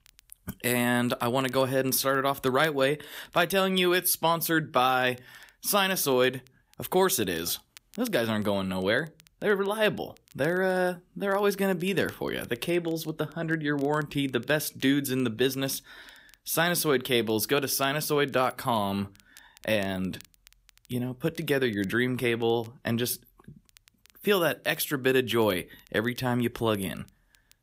And I want to go ahead and start it off the right way by telling you it's sponsored by Sinusoid. Of course it is. Those guys aren't going nowhere. They're reliable. They're, uh, they're always going to be there for you. The cables with the 100 year warranty, the best dudes in the business. Sinusoid cables, go to sinusoid.com and, you know, put together your dream cable and just feel that extra bit of joy every time you plug in.